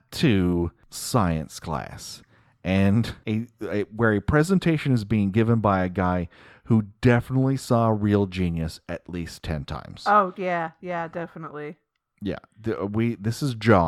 to science class. And a, a where a presentation is being given by a guy who definitely saw real genius at least ten times. Oh yeah, yeah, definitely. Yeah, th- we, This is